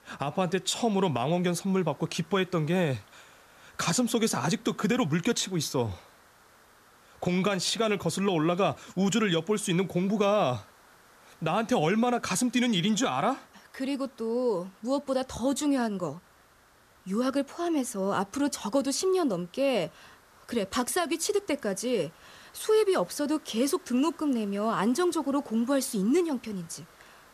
아빠한테 처음으로 망원경 선물 받고 기뻐했던 게 가슴속에서 아직도 그대로 물겨치고 있어. 공간, 시간을 거슬러 올라가 우주를 엿볼 수 있는 공부가 나한테 얼마나 가슴 뛰는 일인 줄 알아? 그리고 또 무엇보다 더 중요한 거 유학을 포함해서 앞으로 적어도 10년 넘게 그래, 박사학위 취득 때까지 수입이 없어도 계속 등록금 내며 안정적으로 공부할 수 있는 형편인지